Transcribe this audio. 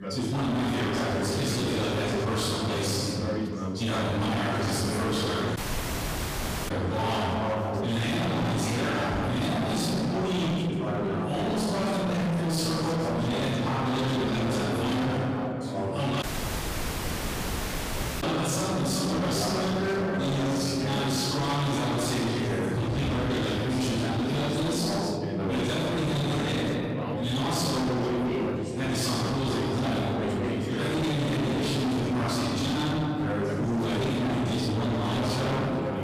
is one of my favorite records. Kiss, lick it up has a personal place in, you know in my heart because it's the first record I ever bought. And then Animalize sure. came out, and Animalize really almost brought them back full circle. I mean, they had the popularity with Heaven's on Fire. A lot of some of the some of the rest of the record is not as strong as I would say a complete record like Creatures or Lick It Up is, but it definitely had the hit. And then also. Had the song Thrills of the Night. But then again, you had the issue with Mark St. John, who I think only did one live show